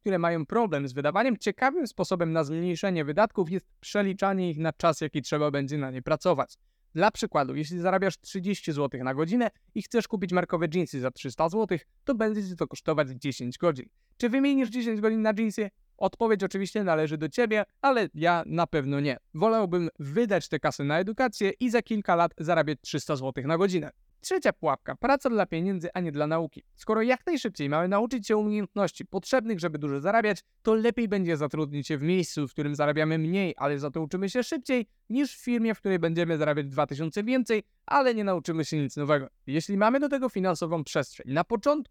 mają problem z wydawaniem, ciekawym sposobem na zmniejszenie wydatków jest przeliczanie ich na czas, jaki trzeba będzie na nie pracować. Dla przykładu, jeśli zarabiasz 30 zł na godzinę i chcesz kupić markowe dżinsy za 300 zł, to będzie Ci to kosztować 10 godzin. Czy wymienisz 10 godzin na dżinsy? Odpowiedź oczywiście należy do Ciebie, ale ja na pewno nie. Wolałbym wydać te kasy na edukację i za kilka lat zarabiać 300 zł na godzinę. Trzecia pułapka praca dla pieniędzy, a nie dla nauki. Skoro jak najszybciej mamy nauczyć się umiejętności potrzebnych, żeby dużo zarabiać, to lepiej będzie zatrudnić się w miejscu, w którym zarabiamy mniej, ale za to uczymy się szybciej niż w firmie, w której będziemy zarabiać dwa tysiące więcej, ale nie nauczymy się nic nowego. Jeśli mamy do tego finansową przestrzeń, na